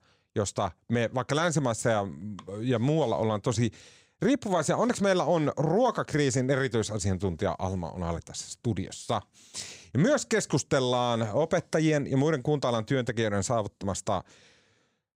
josta me vaikka länsimaissa ja, ja muualla ollaan tosi Riippuvaisia. Onneksi meillä on ruokakriisin erityisasiantuntija Alma on alle tässä studiossa. Ja myös keskustellaan opettajien ja muiden kuntaalan työntekijöiden saavuttamasta